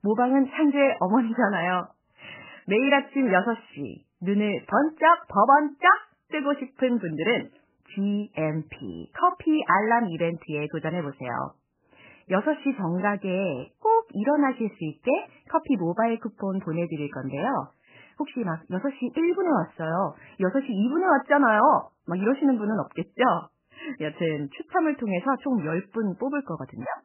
모방은 창조의 어머니잖아요. 매일 아침 6시, 눈을 번쩍, 버번쩍 뜨고 싶은 분들은 GMP, 커피 알람 이벤트에 도전해보세요. 6시 정각에 꼭 일어나실 수 있게 커피 모바일 쿠폰 보내드릴 건데요. 혹시 막 6시 1분에 왔어요. 6시 2분에 왔잖아요. 뭐 이러시는 분은 없겠죠? 여튼 추첨을 통해서 총 10분 뽑을 거거든요.